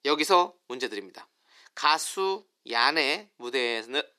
여기서 문제드립니다 가수 얀의 무대에,